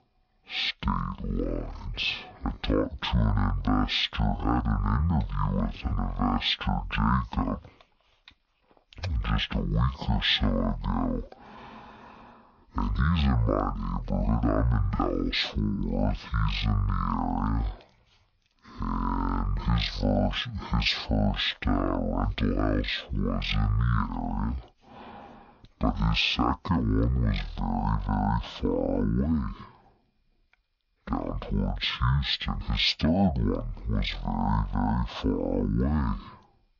State lines. I talked to an investor, had an interview with an investor, Jacob, just a week or so ago. And he's in my neighborhood. I'm in Dallas, Fort Worth. He's in the area. And his first, his first uh, rental house was in the area. But his second one was very, very far away, down towards Houston. His third one was very, very far away,